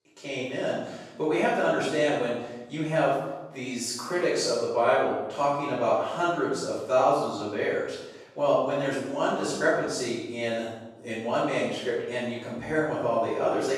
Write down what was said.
came in but we have to understand when you have these critics of the bible talking about hundreds of thousands of errors well when there's one discrepancy in in one manuscript and you compare them with all the others they